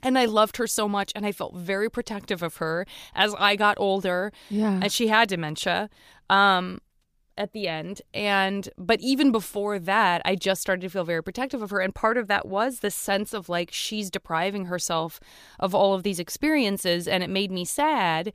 And I loved her so much, and I felt very protective of her as I got older, yeah. and she had dementia um, at the end. And but even before that, I just started to feel very protective of her. And part of that was the sense of like she's depriving herself of all of these experiences, and it made me sad.